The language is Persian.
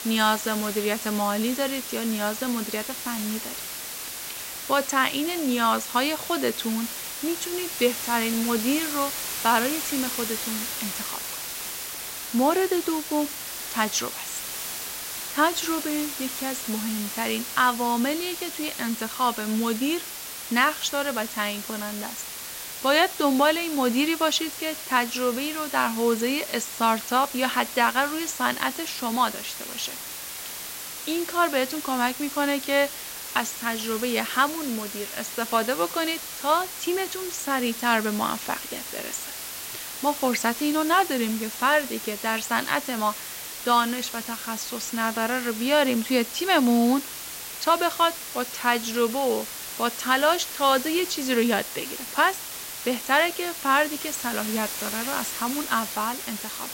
نیاز به مدیریت مالی دارید یا نیاز به مدیریت فنی دارید. با تعیین نیازهای خودتون میتونید بهترین مدیر رو برای تیم خودتون انتخاب کنید. مورد دوم دو تجربه است. تجربه یکی از مهمترین عواملیه که توی انتخاب مدیر نقش داره و تعیین کننده است. باید دنبال این مدیری باشید که تجربه رو در حوزه استارتاپ یا حداقل روی صنعت شما داشته باشه. این کار بهتون کمک میکنه که از تجربه همون مدیر استفاده بکنید تا تیمتون سریعتر به موفقیت برسه ما فرصت اینو نداریم که فردی که در صنعت ما دانش و تخصص نداره رو بیاریم توی تیممون تا بخواد با تجربه و با تلاش تازه یه چیزی رو یاد بگیره پس بهتره که فردی که صلاحیت داره رو از همون اول